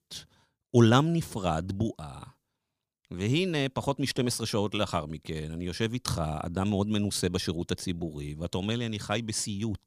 עולם נפרד, בועה. והנה, פחות מ-12 שעות לאחר מכן, אני יושב איתך, אדם מאוד מנוסה בשירות הציבורי, ואתה אומר לי, אני חי בסיוט.